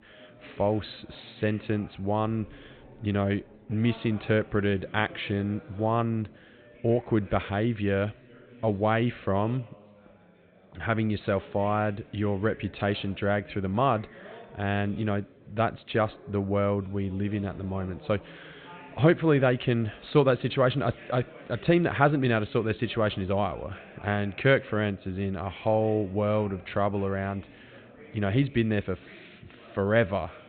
False sentence one, you know, misinterpreted action one, awkward behaviour away from having yourself fired, your reputation dragged through the mud, and you know that's just the world we live in at the moment. So hopefully they can sort that situation. A, a, a team that hasn't been able to sort their situation is Iowa, and Kirk Ferentz is in a whole world of trouble around. You know he's been there for forever